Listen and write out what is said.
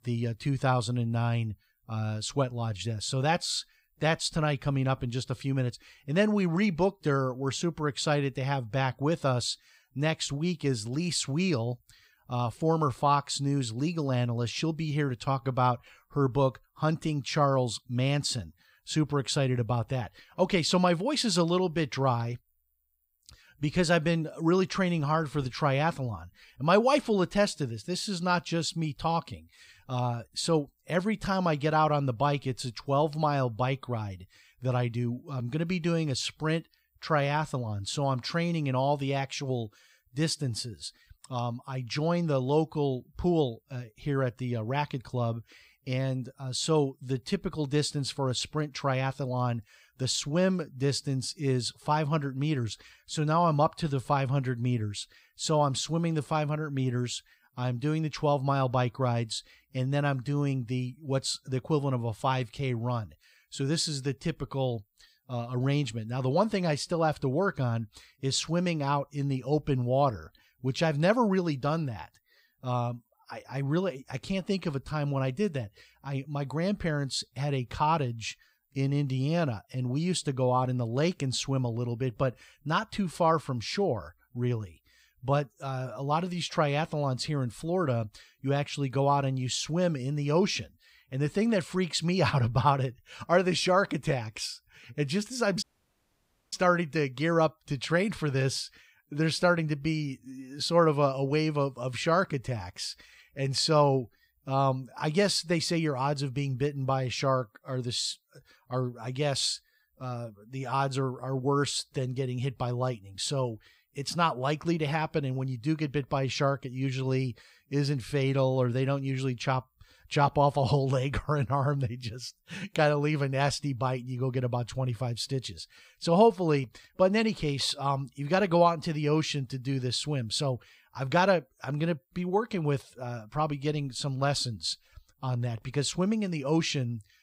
the uh, 2009 uh, sweat lodge death so that's that's tonight coming up in just a few minutes and then we rebooked her we're super excited to have her back with us next week is lise wheel uh, former Fox News legal analyst. She'll be here to talk about her book, Hunting Charles Manson. Super excited about that. Okay, so my voice is a little bit dry because I've been really training hard for the triathlon. And my wife will attest to this. This is not just me talking. Uh, so every time I get out on the bike, it's a 12 mile bike ride that I do. I'm going to be doing a sprint triathlon. So I'm training in all the actual distances. Um, i joined the local pool uh, here at the uh, racket club and uh, so the typical distance for a sprint triathlon the swim distance is 500 meters so now i'm up to the 500 meters so i'm swimming the 500 meters i'm doing the 12 mile bike rides and then i'm doing the what's the equivalent of a 5k run so this is the typical uh, arrangement now the one thing i still have to work on is swimming out in the open water which I've never really done that. Um, I, I really I can't think of a time when I did that. I my grandparents had a cottage in Indiana, and we used to go out in the lake and swim a little bit, but not too far from shore, really. But uh, a lot of these triathlons here in Florida, you actually go out and you swim in the ocean. And the thing that freaks me out about it are the shark attacks. And just as I'm starting to gear up to trade for this. There's starting to be sort of a, a wave of, of shark attacks, and so um, I guess they say your odds of being bitten by a shark are this, are I guess uh, the odds are, are worse than getting hit by lightning. So it's not likely to happen, and when you do get bit by a shark, it usually isn't fatal, or they don't usually chop chop off a whole leg or an arm. They just kind of leave a nasty bite and you go get about 25 stitches. So hopefully, but in any case, um, you've got to go out into the ocean to do this swim. So I've got to, I'm going to be working with uh, probably getting some lessons on that because swimming in the ocean